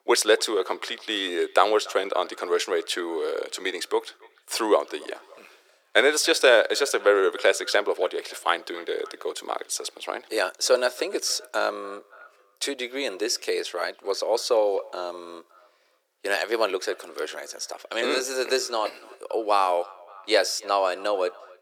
which led to a completely downwards trend on the conversion rate to, uh, to meetings booked throughout the year mm. And it is just a it's just a very, very classic example of what you actually find doing the, the go to market assessments, right? Yeah. So and I think it's um, to a degree in this case, right? Was also, um, you know, everyone looks at conversion rates and stuff. I mean, mm. this is this is not, oh wow, yes, now I know it.